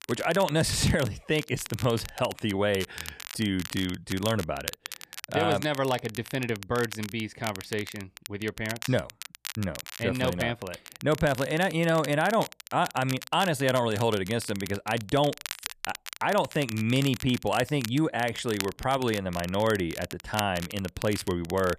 which I don't necessarily think is the most healthy way to to, to learn about it. There was never like a definitive birds and bees conversation with your parents. No, no, and no pamphlet. Not. No pamphlet, and I, you know, and I don't. I, I mean, honestly, I don't really hold it against them because I don't. I don't think many people. I think you actually were probably in the minority at the time in the place where we were